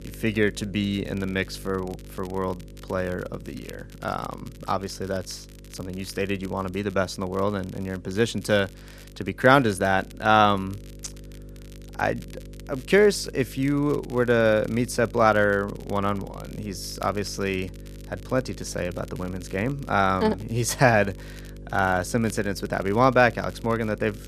you figure to be in the mix for for world player of the year um, obviously that's Something you stated, you want to be the best in the world, and, and you're in position to to be crowned as that. Um, I I'm curious if you were to meet Sepp Blatter one on one. He's obviously had plenty to say about the women's game. Um, he's had uh, some incidents with Abby Wambach, Alex Morgan, that they've